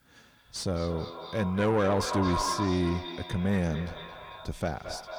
So and nowhere else do we see a command to fast.